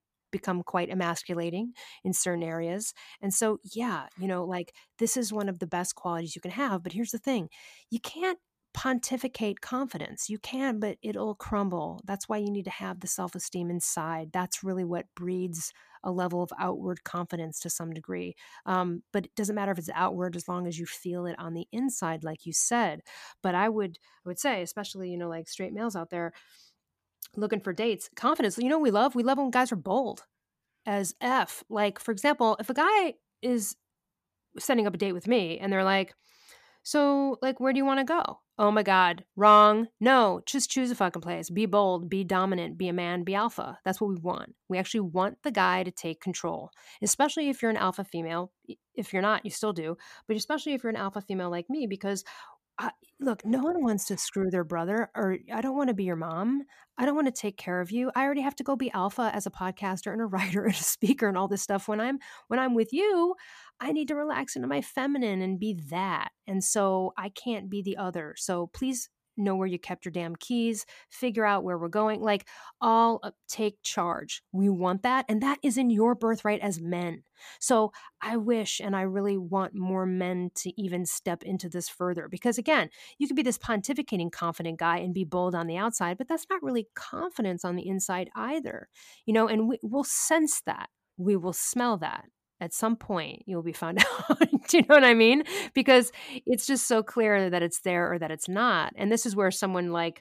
become quite emasculating in certain areas. and so yeah, you know, like this is one of the best qualities you can have, but here's the thing you can't pontificate confidence, you can, but it'll crumble. That's why you need to have the self-esteem inside. That's really what breeds a level of outward confidence to some degree. Um, but it doesn't matter if it's outward as long as you feel it on the inside like you said. but I would I would say, especially you know like straight males out there looking for dates confidence you know what we love we love when guys are bold as f like for example if a guy is setting up a date with me and they're like so like where do you want to go oh my god wrong no just choose a fucking place be bold be dominant be a man be alpha that's what we want we actually want the guy to take control especially if you're an alpha female if you're not you still do but especially if you're an alpha female like me because uh, look no one wants to screw their brother or i don't want to be your mom i don't want to take care of you i already have to go be alpha as a podcaster and a writer and a speaker and all this stuff when i'm when i'm with you i need to relax into my feminine and be that and so i can't be the other so please Know where you kept your damn keys, figure out where we're going, like all up take charge. We want that. And that is in your birthright as men. So I wish and I really want more men to even step into this further. Because again, you could be this pontificating confident guy and be bold on the outside, but that's not really confidence on the inside either. You know, and we, we'll sense that. We will smell that at some point you'll be found out. Do you know what I mean? Because it's just so clear that it's there or that it's not. And this is where someone like,